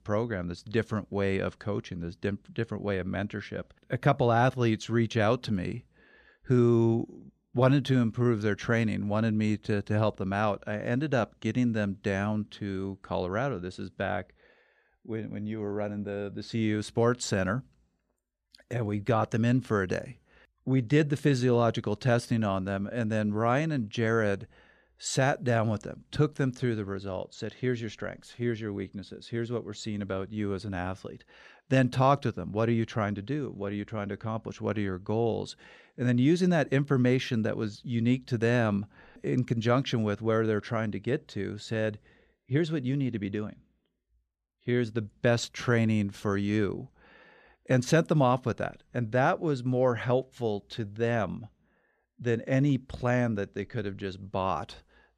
program, this different way of coaching, this di- different way of mentorship. a couple athletes reach out to me who, wanted to improve their training wanted me to, to help them out i ended up getting them down to colorado this is back when when you were running the, the cu sports center and we got them in for a day we did the physiological testing on them and then ryan and jared Sat down with them, took them through the results, said, Here's your strengths, here's your weaknesses, here's what we're seeing about you as an athlete. Then talked to them, What are you trying to do? What are you trying to accomplish? What are your goals? And then, using that information that was unique to them in conjunction with where they're trying to get to, said, Here's what you need to be doing. Here's the best training for you. And sent them off with that. And that was more helpful to them than any plan that they could have just bought.